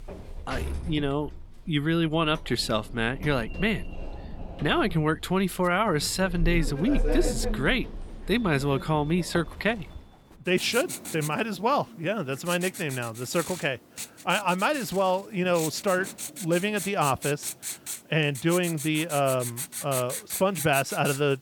I you know, you really want upped yourself, Matt. You're like, man now i can work 24 hours seven days a week this is great they might as well call me circle k they should they might as well yeah that's my nickname now the circle k i, I might as well you know start living at the office and doing the um, uh, sponge baths out of the